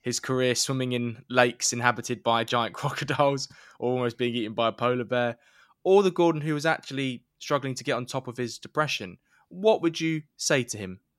his career swimming in lakes inhabited by giant crocodiles or almost being eaten by a polar bear, or the Gordon who was actually struggling to get on top of his depression, what would you say to him,